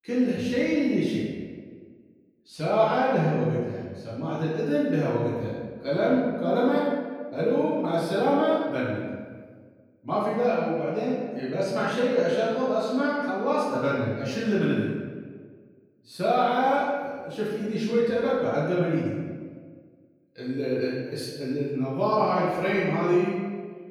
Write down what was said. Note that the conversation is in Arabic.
كل شيء لشيء. ساعه لها وقتها، سماعه الاذن لها وقتها، قلم كلام مكالمه الو مع السلامه بند. ما في دا وبعدين بسمع شيء اشغل اسمع خلصت ابند، أشل من اذني. ساعة شفت ايدي شوي تعبت بعقب من ايدي النظارة هاي الفريم